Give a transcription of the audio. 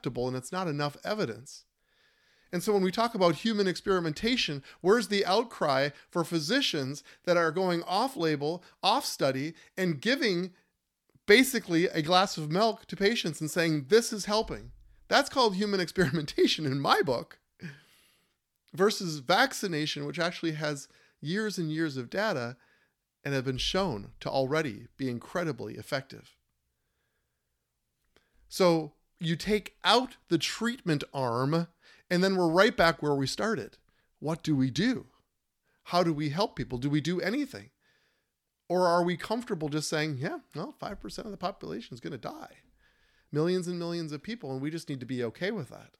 and it's not enough evidence. And so when we talk about human experimentation, where's the outcry for physicians that are going off label, off study, and giving basically a glass of milk to patients and saying this is helping? That's called human experimentation in my book versus vaccination, which actually has. Years and years of data and have been shown to already be incredibly effective. So you take out the treatment arm and then we're right back where we started. What do we do? How do we help people? Do we do anything? Or are we comfortable just saying, yeah, well, 5% of the population is going to die? Millions and millions of people, and we just need to be okay with that.